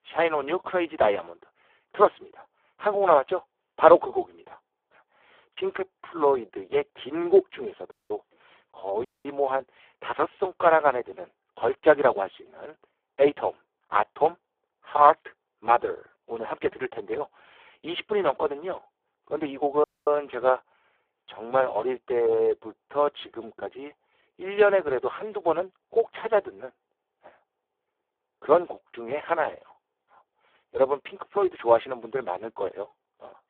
샤인 온뉴 크레이지 다이아몬드 틀었습니다. 한곡 남았죠? 바로 그 곡입니다. 핑클 플로이드의 긴곡 중에서도 거의 뭐한 다섯 손가락 안에 드는 걸작이라고 할수 있는 에이톰 아톰 하트 마더 오늘 함께 들을 텐데요. 20분이 넘거든요. 그런데 이 곡은 제가 정말 어릴 때부터 지금까지 1년에 그래도 한두 번은 꼭 찾아 듣는 그런 곡 중에 하나예요. 여러분 핑크플로이드 좋아하시는 분들 많을 거예요.